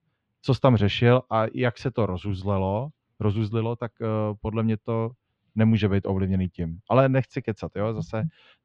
co jsi tam řešil a jak se to rozuzlelo, rozuzlilo, tak podle mě to nemůže být ovlivněný tím. Ale nechci kecat, jo, zase,